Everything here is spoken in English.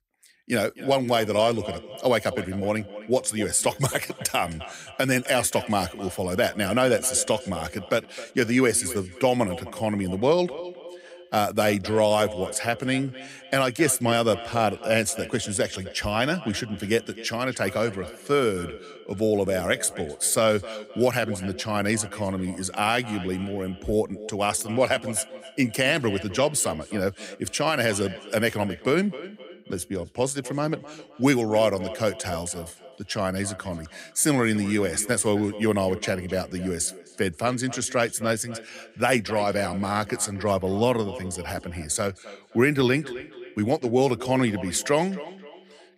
You know, one way that I look at it, I wake up every morning, what's the US stock market done? And then our stock market will follow that. Now, I know that's the stock market, but you know the US is the dominant economy in the world. Uh, they drive what's happening. And I guess my other part of the answer that question is actually China. We shouldn't forget that China take over a third of all of our exports. So what happens in the Chinese economy is arguably more important to us than what happens in Canberra with the job summit. You know, if China has a, an economic boom, Let's be on positive for a moment. We will ride on the coattails of the Chinese economy, similarly in the US. That's why we, you and I were chatting about the US Fed funds interest rates and those things. They drive our markets and drive a lot of the things that happen here. So we're interlinked. We want the world economy to be strong